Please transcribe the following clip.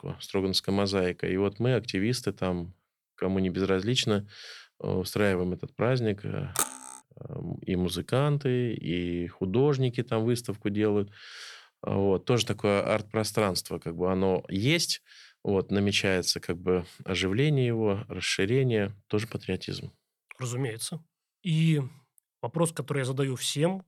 Строганская мозаика. И вот мы, активисты, там, кому не безразлично, э, устраиваем этот праздник. Э, и музыканты, и художники там выставку делают. Вот. Тоже такое арт-пространство, как бы оно есть, вот, намечается как бы оживление его, расширение, тоже патриотизм. Разумеется. И вопрос, который я задаю всем,